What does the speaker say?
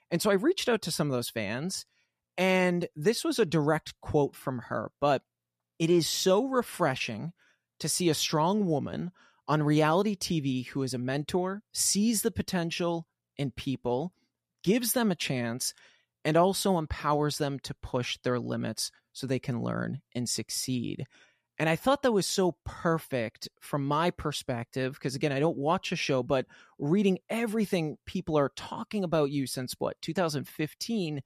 And so I reached out to some of those fans, and this was a direct quote from her. But it is so refreshing to see a strong woman on reality TV who is a mentor, sees the potential in people, gives them a chance, and also empowers them to push their limits so they can learn and succeed. And I thought that was so perfect from my perspective, because again, I don't watch a show, but reading everything people are talking about you since what two thousand and